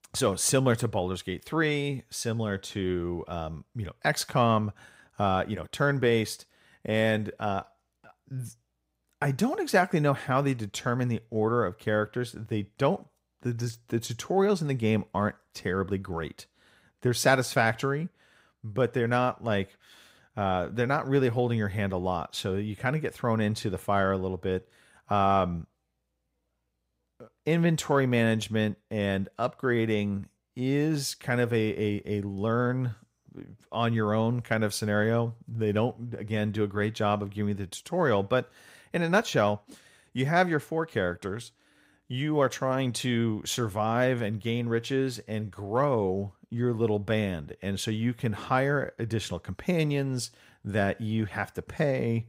so similar to Baldur's Gate 3, similar to um, you know, XCOM, uh, you know, turn-based and uh I don't exactly know how they determine the order of characters. They don't the, the, the tutorials in the game aren't terribly great. They're satisfactory, but they're not like uh, they're not really holding your hand a lot. So you kind of get thrown into the fire a little bit. Um, inventory management and upgrading is kind of a, a a learn on your own kind of scenario. They don't again do a great job of giving you the tutorial. But in a nutshell, you have your four characters. You are trying to survive and gain riches and grow your little band. And so you can hire additional companions that you have to pay.